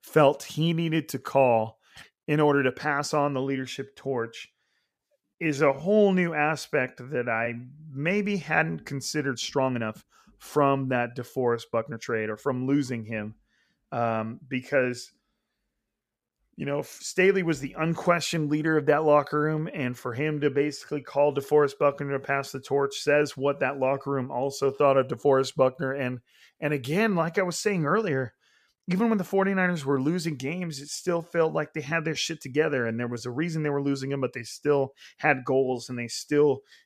felt he needed to call in order to pass on the leadership torch is a whole new aspect that I maybe hadn't considered strong enough from that deforest buckner trade or from losing him um, because you know staley was the unquestioned leader of that locker room and for him to basically call deforest buckner to pass the torch says what that locker room also thought of deforest buckner and and again like i was saying earlier even when the 49ers were losing games it still felt like they had their shit together and there was a reason they were losing them but they still had goals and they still